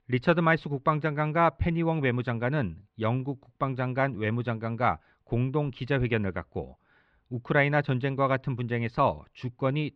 리처드 마이스 국방장관과 페니 웡 외무장관은 영국 국방장관 외무장관과 공동 기자회견을 갖고 우크라이나 전쟁과 같은 분쟁에서 주권이